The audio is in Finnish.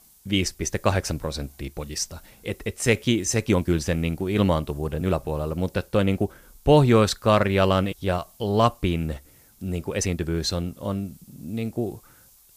5,8 prosenttia pojista. Et, et sekin seki on kyllä sen niin ilmaantuvuuden yläpuolella, mutta tuo niin Pohjois-Karjalan ja Lapin niin esiintyvyys on, on niin kuin,